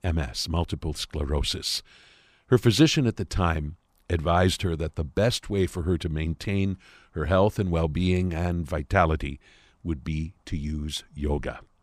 MS, multiple sclerosis. Her physician at the time advised her that the best way for her to maintain her health and well being and vitality would be to use yoga.